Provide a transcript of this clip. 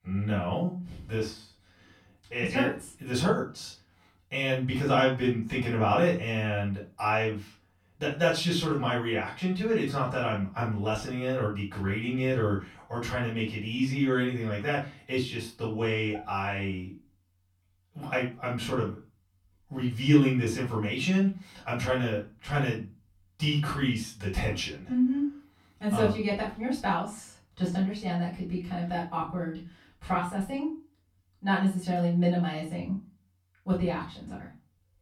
"No, this, it, this hurts. It, this hurts," and because I've been thinking about it, and I've that—that's just sort of my reaction to it. It's not that I'm—I'm I'm lessening it or degrading it or or trying to make it easy or anything like that. It's just the way I, I—I'm sort of revealing this information. I'm trying to trying to decrease the tension, mm-hmm. and so um, if you get that from your spouse. Just understand that could be kind of that awkward processing, not necessarily minimizing what the actions are.